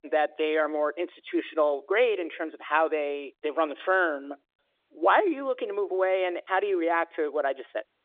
that they are more institutional grade in terms of how they they run the firm. Why are you looking to move away and how do you react to what I just said?